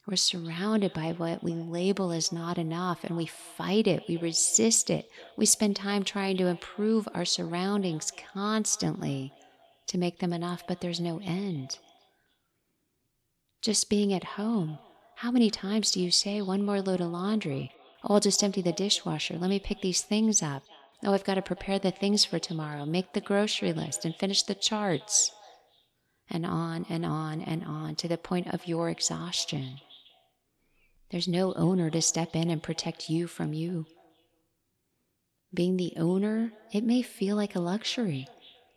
We're surrounded by what we label as not enough and we fight it. We resist it. We spend time trying to improve our surroundings constantly to make them enough, but there's no end. Just being at home. How many times do you say one more load of laundry? Oh, I'll just empty the dishwasher. Let me pick these things up. Oh, I've got to prepare the things for tomorrow, make the grocery list, and finish the charts. And on and on and on to the point of your exhaustion. There's no owner to step in and protect you from you. Being the owner, it may feel like a luxury,